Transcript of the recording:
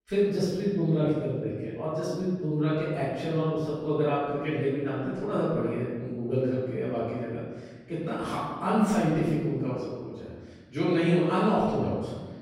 फिर जसप्रीत बुमराह की तरफ देखे और जसप्रीत बुमराह के एक्शन और उस सबको अगर आप क्रिकेट नहीं भी जानते थोड़ा सा पढ़िए गूगल करके या बाकी जगह कितना अनसाइंटिफिक उनका वो सब कुछ है जो नहीं होना अनऑर्थोडॉक्स